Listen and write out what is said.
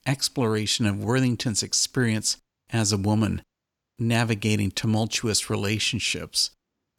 exploration of Worthington's experience as a woman, navigating tumultuous relationships